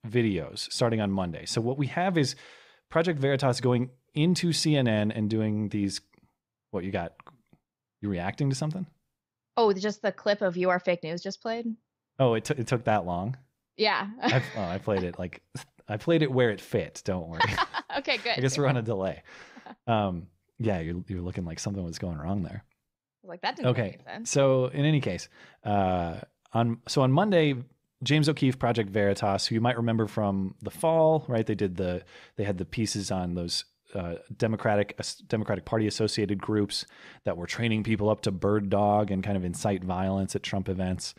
videos starting on Monday. So what we have is project Veritas going into CNN and doing these, what you got, you reacting to something. Oh, just the clip of you are fake news just played. Oh, it, t- it took that long. Yeah, oh, I played it like I played it where it fit. Don't worry. okay, good. I guess we're on a delay. Um, yeah, you're, you're looking like something was going wrong there. I was like that didn't okay. make any sense. Okay, so in any case, uh, on so on Monday, James O'Keefe, Project Veritas, who you might remember from the fall, right? They did the they had the pieces on those. Uh, Democratic uh, Democratic Party associated groups that were training people up to bird dog and kind of incite violence at Trump events.